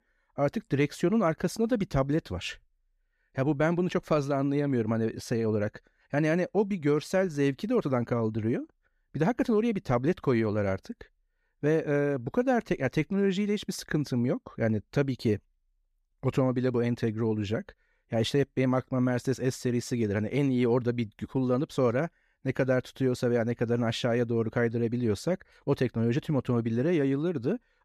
artık direksiyonun arkasında da bir tablet var. Ya bu ben bunu çok fazla anlayamıyorum hani sayı şey olarak. Yani hani o bir görsel zevki de ortadan kaldırıyor. Bir de hakikaten oraya bir tablet koyuyorlar artık. Ve e, bu kadar tekrar teknolojiyle hiçbir sıkıntım yok. Yani tabii ki otomobile bu entegre olacak. ...ya işte hep benim Mercedes S serisi gelir... ...hani en iyi orada bir kullanıp sonra... ...ne kadar tutuyorsa veya ne kadarını aşağıya doğru kaydırabiliyorsak... ...o teknoloji tüm otomobillere yayılırdı...